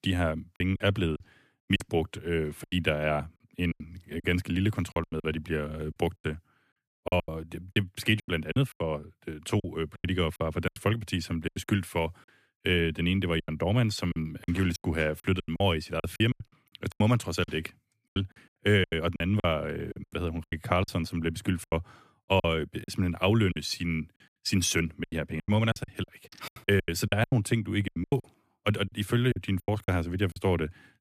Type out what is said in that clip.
de her penge er blevet misbrugt, øh, fordi der er en ganske lille kontrol med, hvad de bliver brugt til. Og det, det skete jo blandt andet for to politikere fra, fra Dansk Folkeparti, som blev beskyldt for, øh, den ene det var Jørgen Dormand som angiveligt skulle have flyttet dem over i sit eget firma. Og altså, det må man trods alt ikke, vel? Øh, og den anden var, øh, hvad hedder hun, Rikke Karlsson, som blev beskyldt for at øh, simpelthen aflønne sin sin søn med de her penge. Det må man altså heller ikke. Øh, så der er nogle ting, du ikke må. Og, og ifølge forsker her, så vidt jeg forstår det,